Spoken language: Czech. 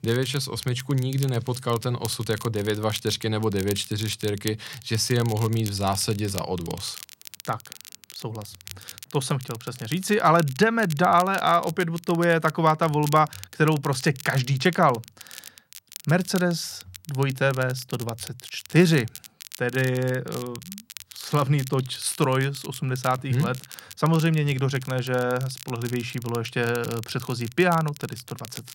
968 nikdy nepotkal ten osud jako 924 nebo 944, že si je mohl mít v zásadě za odvoz. Tak, souhlas. To jsem chtěl přesně říci, ale jdeme dále a opět to je taková ta volba, kterou prostě každý čekal. Mercedes 2TV 124. Tedy Slavný toč stroj z 80. Hmm. let. Samozřejmě, někdo řekne, že spolehlivější bylo ještě předchozí Piano, tedy